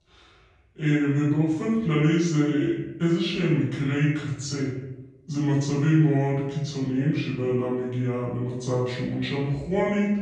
ובאופן כללי זה איזה שהם מקרי קצה. זה מצבים מאוד קיצוניים, שבן אדם מגיע למצב שהוא מונשם כרונית,